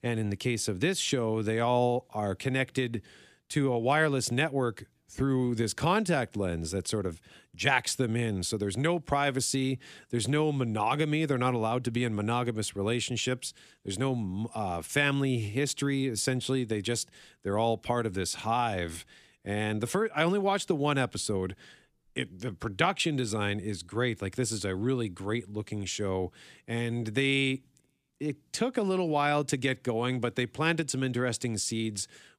and in the case of this show they all are connected to a wireless network through this contact lens that sort of jacks them in so there's no privacy there's no monogamy they're not allowed to be in monogamous relationships there's no uh, family history essentially they just they're all part of this hive and the first i only watched the one episode it, the production design is great. Like, this is a really great looking show. And they, it took a little while to get going, but they planted some interesting seeds